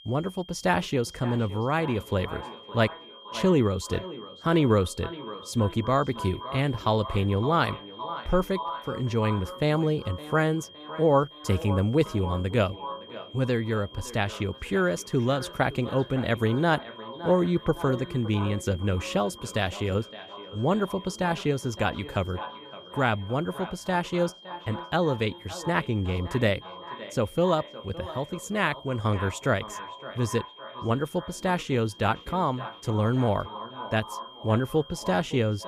Wonderful pistachios come in a variety of flavors. Like chili roasted, honey roasted, smoky barbecue, and jalapeno lime, perfect for enjoying with family and friends or taking them with you on the go. Whether you're a pistachio purist who loves cracking open every nut or you prefer the convenience of no shells pistachios, Wonderful Pistachios has got you covered. Grab Wonderful Pistachios and elevate your snacking game today. So fill up with a healthy snack when hunger strikes. Visit WonderfulPistachios.com to learn more. That's